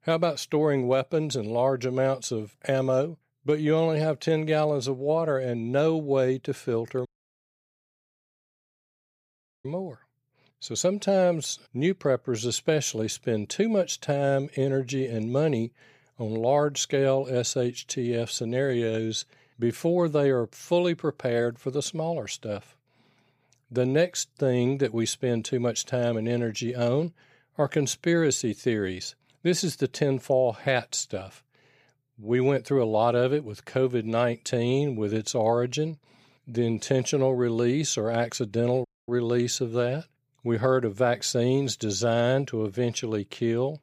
how about storing weapons and large amounts of ammo but you only have 10 gallons of water and no way to filter more so sometimes new preppers especially spend too much time energy and money on large scale shtf scenarios before they are fully prepared for the smaller stuff the next thing that we spend too much time and energy on are conspiracy theories this is the tin foil hat stuff we went through a lot of it with COVID 19, with its origin, the intentional release or accidental release of that. We heard of vaccines designed to eventually kill.